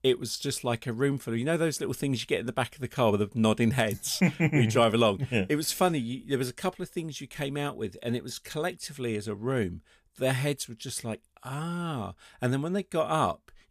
it was just like a room full of, you know, those little things you get in the back of the car with the nodding heads. we drive along. Yeah. It was funny. You, there was a couple of things you came out with, and it was collectively as a room, their heads were just like, ah. And then when they got up,